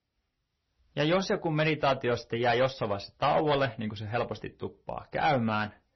Ja jos joku meditaatio sitten jää jossain vaiheessa tauolle, niin kuin se helposti tuppaa käymään,